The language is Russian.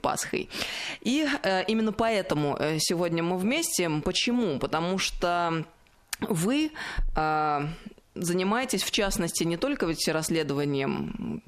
Пасхой. И именно поэтому сегодня мы вместе. Почему? Потому что вы занимаетесь, в частности, не только ведь расследованием